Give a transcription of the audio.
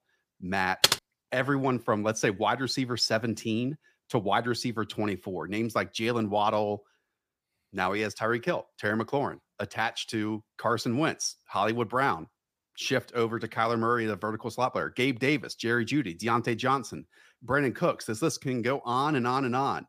Matt. Everyone from let's say wide receiver 17 to wide receiver 24, names like Jalen Waddle. Now he has Tyree Hill, Terry McLaurin attached to Carson Wentz, Hollywood Brown shift over to Kyler Murray, the vertical slot player, Gabe Davis, Jerry Judy, Deontay Johnson, Brandon Cooks. This list can go on and on and on.